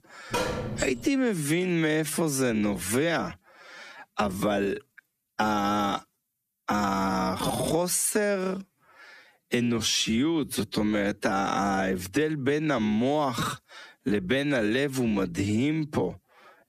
הייתי מבין מאיפה זה נובע. אבל, החוסר אנושיות, זאת אומרת, ההבדל בין המוח לבין הלב הוא מדהים